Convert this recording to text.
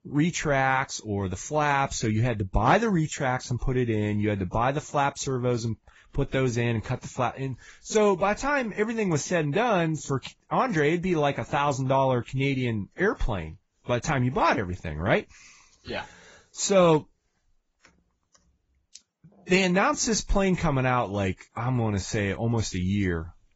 retracts or the flaps so you had to buy the retracts and put it in you had to buy the flap servos and put those in and cut the flap in so by the time everything was said and done for andre it'd be like a thousand dollar canadian airplane by the time you bought everything right yeah so they announced this plane coming out like i'm going to say almost a year